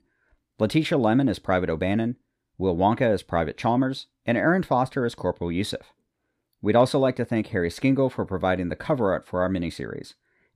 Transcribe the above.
Letitia Lemon as Private O'Bannon, Will Wonka as Private Chalmers, and Aaron Foster as Corporal Yusuf. We'd also like to thank Harry Skingle for providing the cover art for our miniseries,